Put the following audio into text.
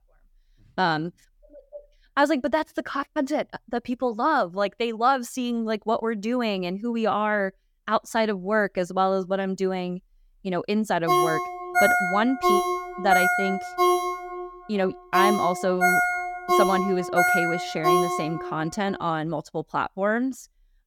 Um i was like but that's the content that people love like they love seeing like what we're doing and who we are outside of work as well as what i'm doing you know inside of work but one piece that i think you know i'm also someone who is okay with sharing the same content on multiple platforms